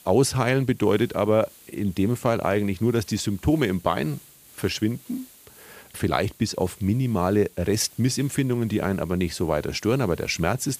Ausheilen bedeutet aber in dem Fall eigentlich nur, dass die Symptome im Bein verschwinden. Vielleicht bis auf minimale Restmissempfindungen, die einen aber nicht so weiter stören. Aber der Schmerz